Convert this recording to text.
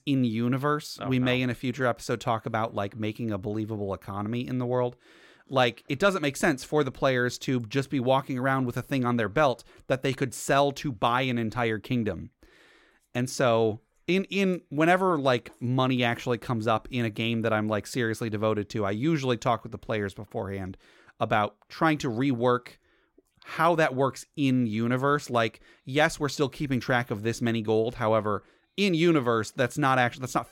in universe oh, we no. may in a future episode talk about like making a believable economy in the world like it doesn't make sense for the players to just be walking around with a thing on their belt that they could sell to buy an entire kingdom and so in in whenever like money actually comes up in a game that i'm like seriously devoted to i usually talk with the players beforehand about trying to rework how that works in universe like yes we're still keeping track of this many gold however in universe that's not actually that's not